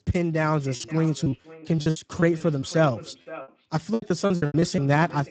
pin downs or screens who can just create for themselves. I feel like the Suns are missing that. I